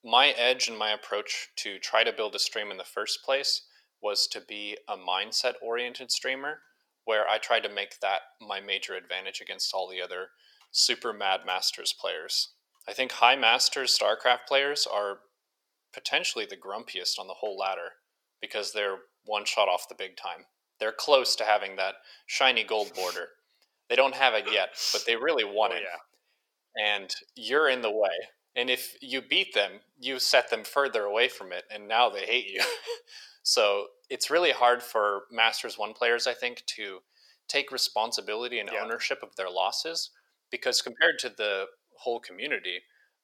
my edge and my approach to try to build a stream in the first place was to be a mindset oriented streamer, where I tried to make that my major advantage against all the other super mad masters players. I think high masters StarCraft players are potentially the grumpiest on the whole ladder because they're one shot off the big time. They're close to having that shiny gold border. they don't have it yet, but they really want it. Oh, yeah. And you're in the way. And if you beat them, you set them further away from it and now they hate you. so, it's really hard for masters one players I think to take responsibility and yeah. ownership of their losses because compared to the whole community,